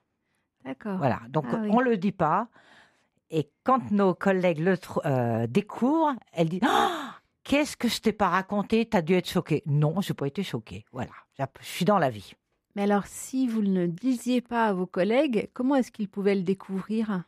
D'accord. Voilà, donc ah, oui. on ne le dit pas. Et quand nos collègues le trou- euh, découvrent, elles disent oh ⁇ Qu'est-ce que je t'ai pas raconté T'as dû être choqué. ⁇ Non, je n'ai pas été choqué. Voilà, je suis dans la vie. Mais alors, si vous ne disiez pas à vos collègues, comment est-ce qu'ils pouvaient le découvrir